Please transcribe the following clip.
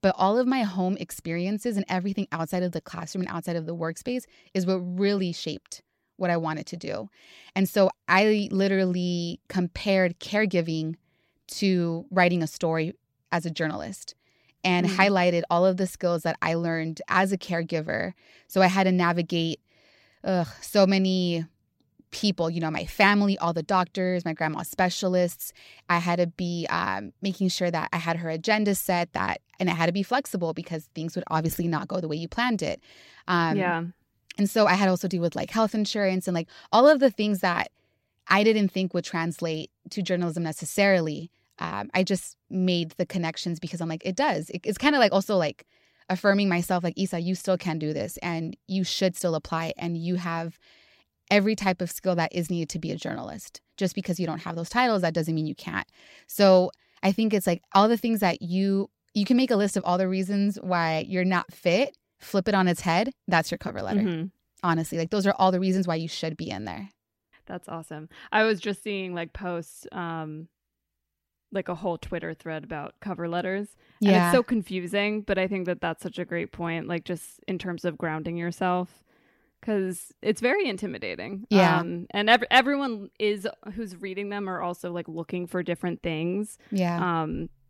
But all of my home experiences and everything outside of the classroom and outside of the workspace is what really shaped what I wanted to do. And so I literally compared caregiving to writing a story as a journalist and mm-hmm. highlighted all of the skills that i learned as a caregiver so i had to navigate ugh, so many people you know my family all the doctors my grandma's specialists i had to be um, making sure that i had her agenda set that and i had to be flexible because things would obviously not go the way you planned it um, yeah and so i had also deal with like health insurance and like all of the things that i didn't think would translate to journalism necessarily um, i just made the connections because i'm like it does it, it's kind of like also like affirming myself like isa you still can do this and you should still apply and you have every type of skill that is needed to be a journalist just because you don't have those titles that doesn't mean you can't so i think it's like all the things that you you can make a list of all the reasons why you're not fit flip it on its head that's your cover letter mm-hmm. honestly like those are all the reasons why you should be in there that's awesome i was just seeing like posts um like a whole twitter thread about cover letters yeah and it's so confusing but i think that that's such a great point like just in terms of grounding yourself because it's very intimidating yeah um, and ev- everyone is who's reading them are also like looking for different things yeah um